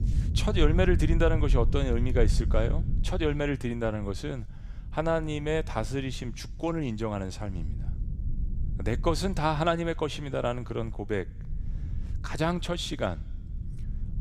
첫 열매를 드린다는 것이 어떤 의미가 있을까요? 첫 열매를 드린다는 것은 하나님의 다스리심 주권을 인정하는 삶입니다. 내 것은 다 하나님의 것입니다라는 그런 고백. 가장 첫 시간,